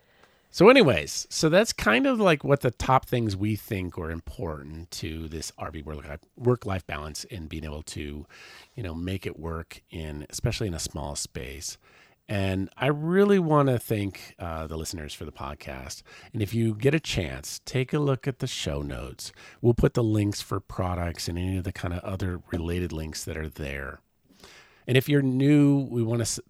so anyways so that's kind of like what the top things we think are important to this rv work life balance and being able to you know make it work in especially in a small space and i really want to thank uh, the listeners for the podcast and if you get a chance take a look at the show notes we'll put the links for products and any of the kind of other related links that are there and if you're new we want